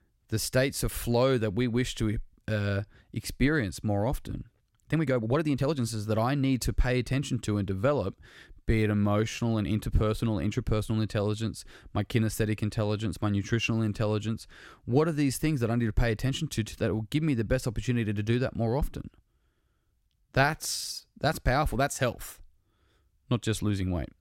the states of flow that we wish to uh, experience more often then we go, well, what are the intelligences that I need to pay attention to and develop, be it emotional and interpersonal, intrapersonal intelligence, my kinesthetic intelligence, my nutritional intelligence? What are these things that I need to pay attention to, to that will give me the best opportunity to do that more often? That's, that's powerful. That's health not just losing weight.